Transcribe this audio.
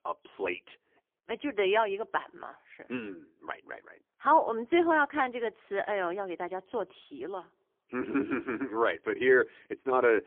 a plate. 就得要一个版嘛最后要这个词要给大家做题了 mm, right, right, right. right but here it's not a